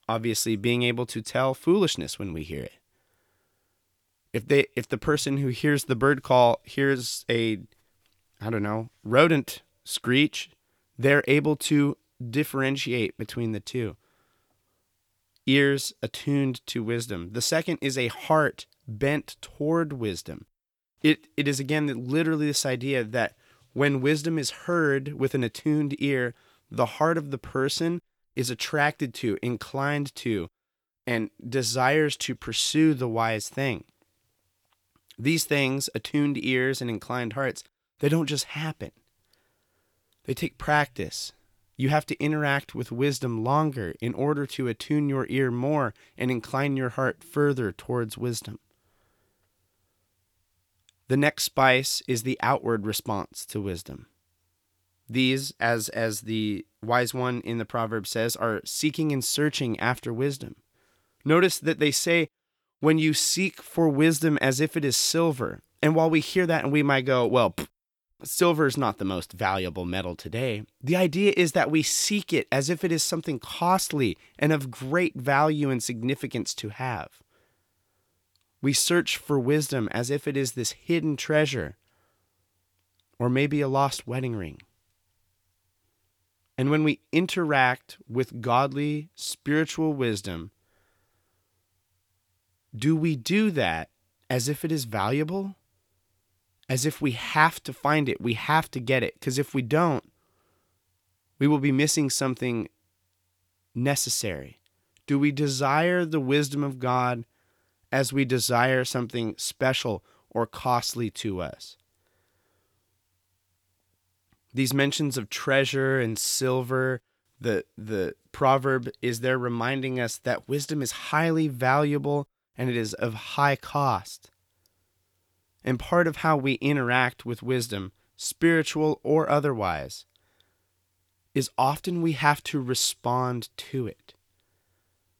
obviously, being able to tell foolishness when we hear it. If, they, if the person who hears the bird call hears a, I don't know, rodent screech, they're able to differentiate between the two. Ears attuned to wisdom. The second is a heart bent toward wisdom. It, it is again, that literally, this idea that when wisdom is heard with an attuned ear, the heart of the person. Is attracted to, inclined to, and desires to pursue the wise thing. These things, attuned ears and inclined hearts, they don't just happen. They take practice. You have to interact with wisdom longer in order to attune your ear more and incline your heart further towards wisdom. The next spice is the outward response to wisdom these as as the wise one in the proverb says are seeking and searching after wisdom notice that they say when you seek for wisdom as if it is silver and while we hear that and we might go well pff, silver is not the most valuable metal today the idea is that we seek it as if it is something costly and of great value and significance to have we search for wisdom as if it is this hidden treasure or maybe a lost wedding ring and when we interact with godly spiritual wisdom, do we do that as if it is valuable? As if we have to find it, we have to get it. Because if we don't, we will be missing something necessary. Do we desire the wisdom of God as we desire something special or costly to us? These mentions of treasure and silver, the, the proverb is there reminding us that wisdom is highly valuable and it is of high cost. And part of how we interact with wisdom, spiritual or otherwise, is often we have to respond to it